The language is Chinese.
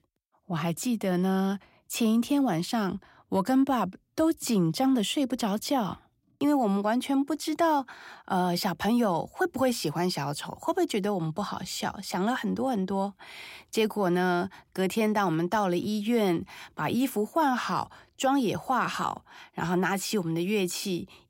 。我还记得呢，前一天晚上我跟 Bob 都紧张的睡不着觉。因为我们完全不知道，呃，小朋友会不会喜欢小丑，会不会觉得我们不好笑，想了很多很多。结果呢，隔天当我们到了医院，把衣服换好，妆也化好，然后拿起我们的乐器